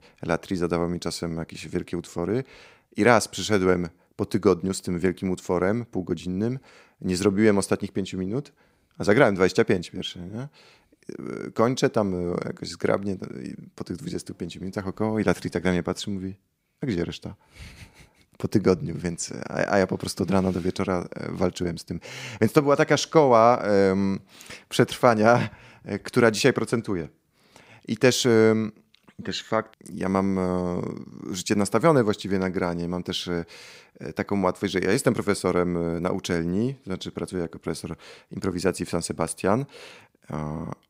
Latri zadawał mi czasem jakieś wielkie utwory. I raz przyszedłem po tygodniu z tym wielkim utworem półgodzinnym, nie zrobiłem ostatnich pięciu minut, a zagrałem 25 pierwsze. Kończę tam, jakoś zgrabnie, no, po tych 25 minutach około, i Latri tak na mnie patrzy, mówi: A gdzie reszta? Po tygodniu, więc, a ja po prostu od rana do wieczora walczyłem z tym. Więc to była taka szkoła um, przetrwania, która dzisiaj procentuje. I też, um, też fakt, ja mam um, życie nastawione właściwie na granie. Mam też um, taką łatwość, że ja jestem profesorem um, na uczelni, to znaczy pracuję jako profesor improwizacji w San Sebastian. Um,